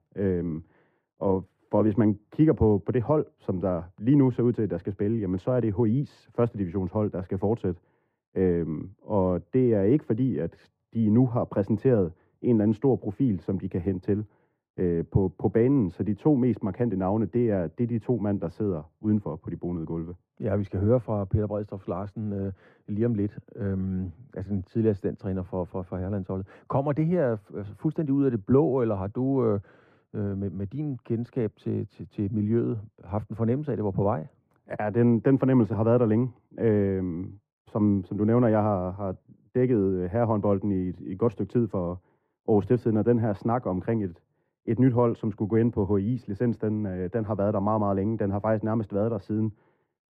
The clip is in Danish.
Øh, og for, hvis man kigger på, på det hold, som der lige nu ser ud til, der skal spille, jamen så er det H.I.'s første divisionshold, der skal fortsætte. Øhm, og det er ikke fordi, at de nu har præsenteret en eller anden stor profil, som de kan hente til øh, på, på banen. Så de to mest markante navne, det er, det er de to mænd der sidder udenfor på de bonede gulve. Ja, vi skal høre fra Peter Bredstorffs Larsen øh, lige om lidt. Øh, altså en tidligere standtræner for, for, for Herlandsholdet. Kommer det her fuldstændig ud af det blå, eller har du... Øh... Med, med, din kendskab til, til, til miljøet, haft en fornemmelse af, at det var på vej? Ja, den, den fornemmelse har været der længe. Øhm, som, som, du nævner, jeg har, har dækket herrehåndbolden i, i et, godt stykke tid for Aarhus Stiftsiden, og den her snak omkring et, et nyt hold, som skulle gå ind på HI's licens, den, øh, den, har været der meget, meget længe. Den har faktisk nærmest været der siden